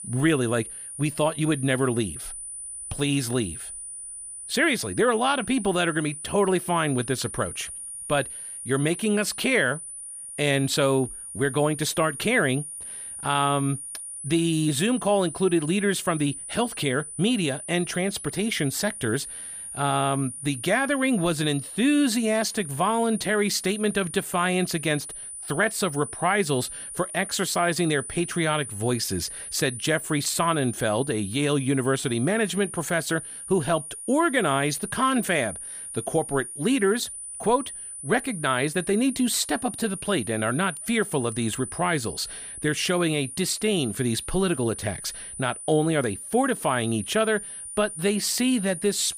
Really, like we thought you would never leave. Please leave. Seriously, there are a lot of people that are going to be totally fine with this approach, but you're making us care. And so we're going to start caring. Um, the Zoom call included leaders from the healthcare, media, and transportation sectors. Um, the gathering was an enthusiastic, voluntary statement of defiance against threats of reprisals for exercising their patriotic voices, said Jeffrey Sonnenfeld, a Yale University management professor who helped organize the confab. The corporate leaders, quote, Recognize that they need to step up to the plate and are not fearful of these reprisals. They're showing a disdain for these political attacks. Not only are they fortifying each other, but they see that this